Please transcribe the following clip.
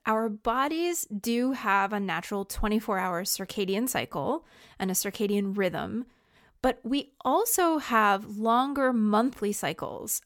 our bodies do have a natural 24 hour circadian cycle and a circadian rhythm but we also have longer monthly cycles